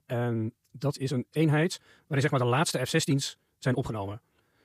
En dat is een eenheid waarin zeg maar de laatste F-16's zijn opgenomen.